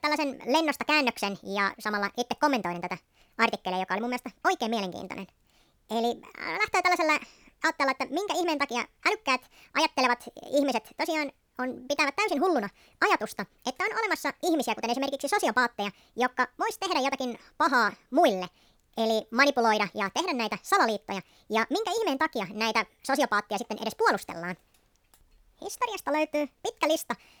tällaisen lennosta käännöksen ja samalla itse kommentoiden tätä artikkeli, joka oli mun mielestä oikein mielenkiintoinen. Eli lähtöä tällaisella ajattelulla, että minkä ihmeen takia älykkäät ajattelevat ihmiset tosiaan on, pitävät täysin hulluna ajatusta, että on olemassa ihmisiä, kuten esimerkiksi sosiopaatteja, jotka voisivat tehdä jotakin pahaa muille, eli manipuloida ja tehdä näitä salaliittoja, ja minkä ihmeen takia näitä sosiopaattia sitten edes puolustellaan? Historiasta löytyy pitkä lista